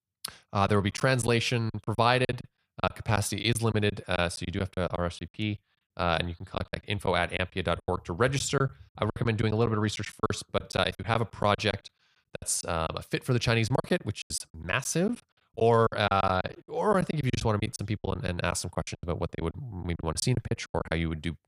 Uh, there will be translation provided. Uh, capacity is limited, uh, so you do have to RSVP. Uh, and you can contact info at ampia.org to register. I recommend doing a little bit of research first. But uh, if you have a project that's uh, a fit for the Chinese market, which is massive, or, uh or I think if you just want to meet some people and, and ask some questions about what they would maybe want to see in a pitch or how you would do